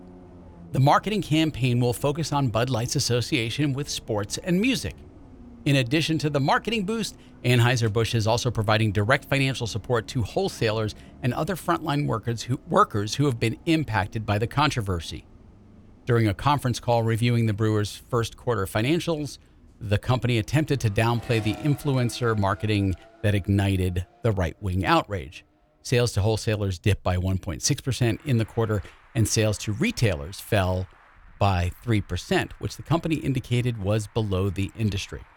The marketing campaign will focus on Bud Light's association with sports and music. In addition to the marketing boost, Anheuser-Busch is also providing direct financial support to wholesalers and other frontline workers who, workers who have been impacted by the controversy. During a conference call reviewing the brewer's first quarter financials, the company attempted to downplay the influencer marketing that ignited the right-wing outrage. Sales to wholesalers dipped by 1.6% in the quarter, and sales to retailers fell by 3%, which the company indicated was below the industry.